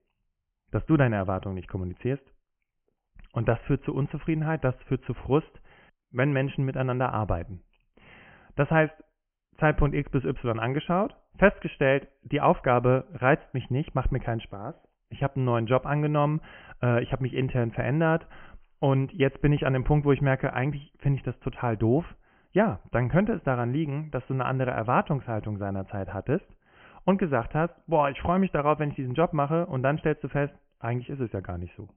dass du deine Erwartungen nicht kommunizierst. Und das führt zu Unzufriedenheit, das führt zu Frust, wenn Menschen miteinander arbeiten. Das heißt... Zeitpunkt X bis Y angeschaut, festgestellt, die Aufgabe reizt mich nicht, macht mir keinen Spaß. Ich habe einen neuen Job angenommen, ich habe mich intern verändert und jetzt bin ich an dem Punkt, wo ich merke, eigentlich finde ich das total doof. Ja, dann könnte es daran liegen, dass du eine andere Erwartungshaltung seinerzeit hattest und gesagt hast, boah, ich freue mich darauf, wenn ich diesen Job mache und dann stellst du fest, eigentlich ist es ja gar nicht so.